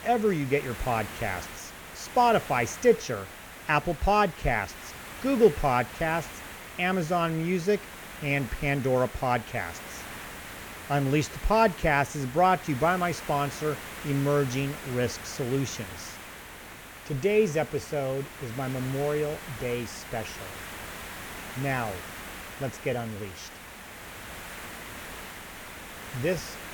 you get your podcasts Spotify, Stitcher. Apple Podcasts, Google Podcasts, Amazon Music, and Pandora Podcasts. Unleashed the Podcast is brought to you by my sponsor, Emerging Risk Solutions. Today's episode is my Memorial Day special. Now, let's get unleashed. This